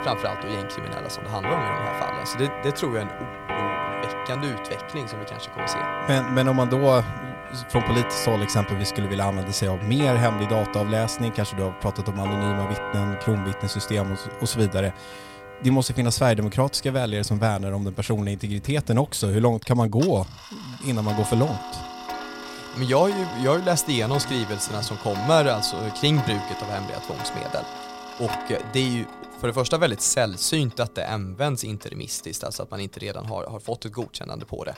framförallt de gängkriminella som det handlar om i de här fallen. Så det, det tror jag är en oroväckande utveckling som vi kanske kommer att se. Men, men om man då från politiskt håll exempel, vi skulle vilja använda sig av mer hemlig dataavläsning, kanske du har pratat om anonyma vittnen, kronvittnessystem och, och så vidare. Det måste finnas sverigedemokratiska väljare som värnar om den personliga integriteten också. Hur långt kan man gå innan man går för långt? Men jag, har ju, jag har läst igenom skrivelserna som kommer alltså, kring bruket av hemliga tvångsmedel. Och det är ju för det första väldigt sällsynt att det används interimistiskt, alltså att man inte redan har, har fått ett godkännande på det.